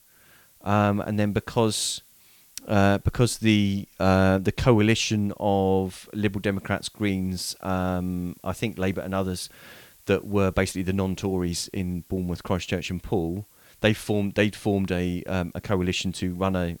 um, and then because uh, because the uh, the coalition of Liberal Democrats, Greens, um, I think Labour, and others that were basically the non-Tories in Bournemouth, Christchurch, and Poole. They formed. They'd formed a um, a coalition to run a